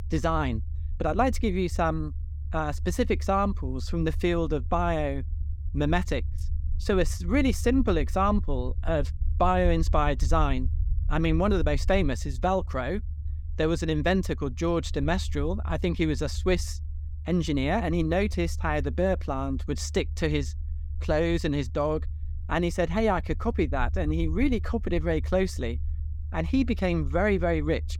design. But I'd like to give you some uh, specific examples from the field of biomimetics. So, a really simple example of bio inspired design. I mean, one of the most famous is Velcro. There was an inventor called George de Mestral. I think he was a Swiss engineer, and he noticed how the beer plant would stick to his clothes and his dog. And he said, Hey, I could copy that. And he really copied it very closely. And he became very, very rich